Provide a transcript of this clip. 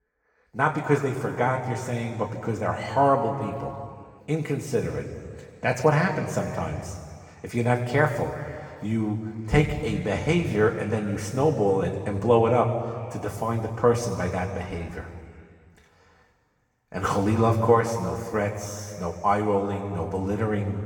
not because they forgot you're saying, but because they're horrible people, inconsiderate. That's what happens sometimes. If you're not careful, you take a behavior and then you snowball it and blow it up to define the person by that behavior. And cholila, of course, no threats, no eye rolling, no belittling,